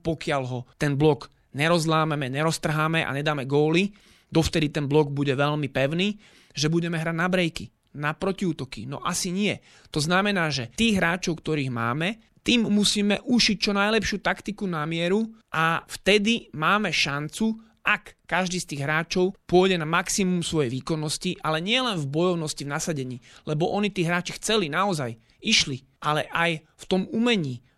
pokiaľ ho ten blok nerozlámeme, neroztrháme a nedáme góly, dovtedy ten blok bude veľmi pevný, že budeme hrať na breaky na protiútoky, no asi nie. To znamená, že tých hráčov, ktorých máme, tým musíme ušiť čo najlepšiu taktiku na mieru a vtedy máme šancu, ak každý z tých hráčov pôjde na maximum svojej výkonnosti, ale nielen v bojovnosti, v nasadení, lebo oni tí hráči chceli naozaj, išli, ale aj v tom umení,